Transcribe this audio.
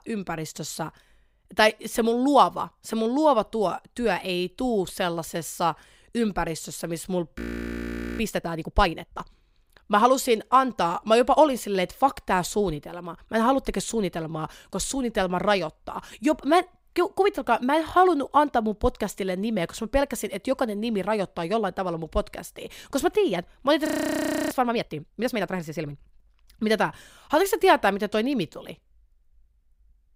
ympäristössä, tai se mun luova, se mun luova tuo, työ ei tuu sellaisessa ympäristössä, missä mulla pistetään niinku painetta. Mä halusin antaa, mä jopa olin silleen, että fuck suunnitelma. Mä en halua tekeä suunnitelmaa, koska suunnitelma rajoittaa. Jop, mä, k- kuvittelkaa, mä en, mä halunnut antaa mun podcastille nimeä, koska mä pelkäsin, että jokainen nimi rajoittaa jollain tavalla mun podcastia. Koska mä tiedän, mä olin tästä varmaan miettiä, mitäs meidän rähdäisiin silmin. Mitä tää? Haluatko sä tietää, mitä toi nimi tuli?